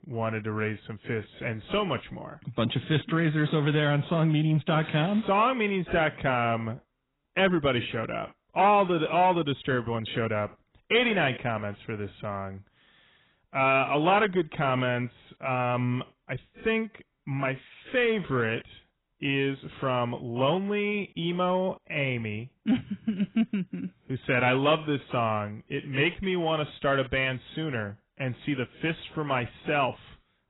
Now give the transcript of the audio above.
wanted to raise some fists and so much more? A bunch of fist raisers over there on songmeetings.com. Songmeetings.com. Everybody showed up. All the, all the disturbed ones showed up. 89 comments for this song. Uh, a lot of good comments. Um, I think my favorite is from lonely emo amy who said i love this song it make me want to start a band sooner and see the fist for myself